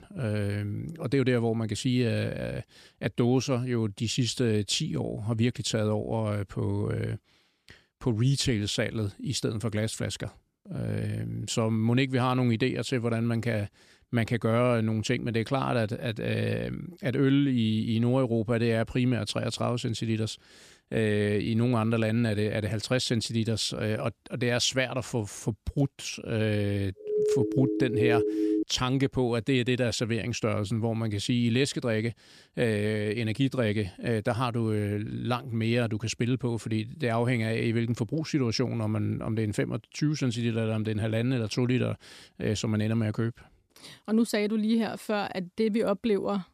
Og det er jo der, hvor man kan sige, at doser jo de sidste 10 år har virkelig taget over på, på retail-salget i stedet for glasflasker. Så må ikke, vi har nogle idéer til, hvordan man kan, man kan gøre nogle ting, men det er klart, at, at, at øl i, i, Nordeuropa, det er primært 33 centiliters. Øh, I nogle andre lande er det, det 50 centiliters, øh, og, og, det er svært at få, brudt, øh, den her tanke på, at det er det, der er serveringsstørrelsen, hvor man kan sige, at i læskedrikke, øh, energidrikke, øh, der har du øh, langt mere, du kan spille på, fordi det afhænger af, i hvilken forbrugssituation, om, man, om det er en 25 centiliter, eller om det er en halvanden eller to liter, øh, som man ender med at købe. Og nu sagde du lige her før, at det vi oplever